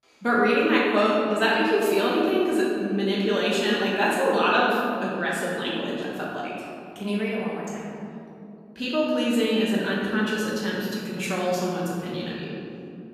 but reading that quote does that make you feel anything cuz manipulation like that's a lot of aggressive language i felt like can you read it one more time. people-pleasing is an unconscious attempt to control someone's opinion of you